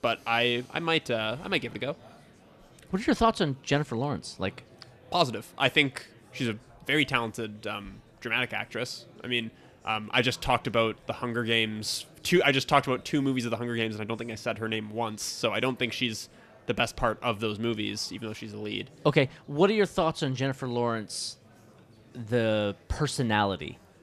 but I, I might, uh, I might give it a go. What are your thoughts on Jennifer Lawrence? Like, positive. I think she's a very talented, um, dramatic actress. I mean. Um, I just talked about the Hunger Games. Two. I just talked about two movies of the Hunger Games, and I don't think I said her name once. So I don't think she's the best part of those movies, even though she's a lead. Okay. What are your thoughts on Jennifer Lawrence, the personality,